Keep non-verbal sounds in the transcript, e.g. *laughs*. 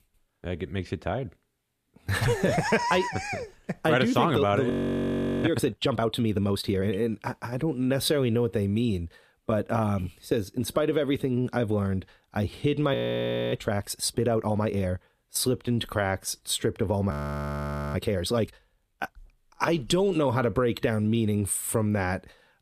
Like makes you tired. *laughs* i i write a do song think the, about the it. the lyrics that jump out to me the most here and, and I, I don't necessarily know what they mean but um he says in spite of everything i've learned i hid my tracks spit out all my air slipped into cracks stripped of all my cares like i, I don't know how to break down meaning from that